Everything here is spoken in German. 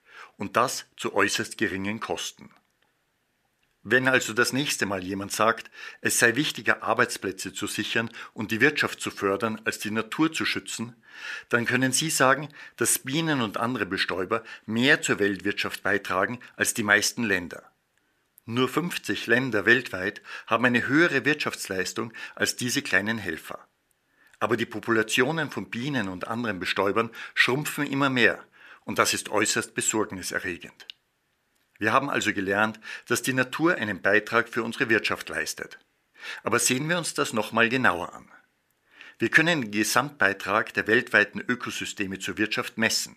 und das zu äußerst geringen Kosten. Wenn also das nächste Mal jemand sagt, es sei wichtiger, Arbeitsplätze zu sichern und die Wirtschaft zu fördern, als die Natur zu schützen, dann können Sie sagen, dass Bienen und andere Bestäuber mehr zur Weltwirtschaft beitragen als die meisten Länder. Nur 50 Länder weltweit haben eine höhere Wirtschaftsleistung als diese kleinen Helfer. Aber die Populationen von Bienen und anderen Bestäubern schrumpfen immer mehr und das ist äußerst besorgniserregend. Wir haben also gelernt, dass die Natur einen Beitrag für unsere Wirtschaft leistet. Aber sehen wir uns das nochmal genauer an. Wir können den Gesamtbeitrag der weltweiten Ökosysteme zur Wirtschaft messen.